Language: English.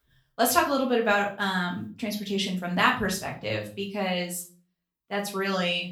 let's talk a little bit about um, transportation from that perspective, because that's really